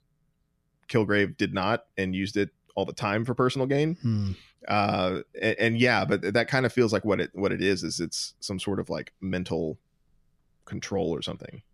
Kilgrave did not and used it all the time for personal gain. Hmm. Uh and and yeah, but that kind of feels like what it what it is, is it's some sort of like mental control or something.